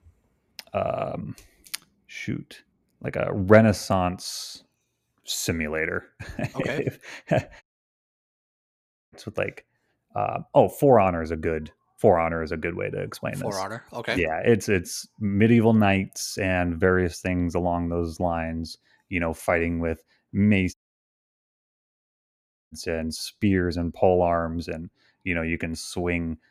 um shoot like a renaissance simulator okay. fights with like uh oh for honor is a good for honor is a good way to explain for this for honor okay yeah it's it's medieval knights and various things along those lines you know, fighting with maces swords and spears and pole arms. And, you know, you can swing